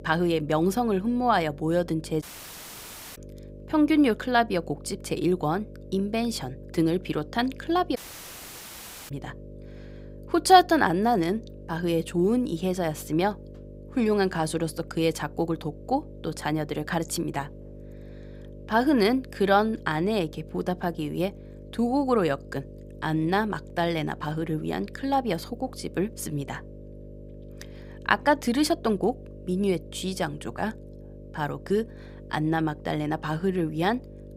바흐의 명성을 흠모하여 모여든 제자들을 평균율 클라비어 곡집 제1권, 인벤션 등을 비롯한 클라비어 작곡합니다. 후처였던 안나는 바흐의 좋은 이해자였으며 훌륭한 가수로서 그의 작곡을 돕고 또 자녀들을 가르칩니다. 바흐는 그런 아내에게 보답하기 위해 두 곡으로 엮은 안나 막달레나 바흐를 위한 클라비어 소곡집을 씁니다. 아까 들으셨던 곡 민유의 쥐장조가 바로 그 안나막달레나 바흐를 위한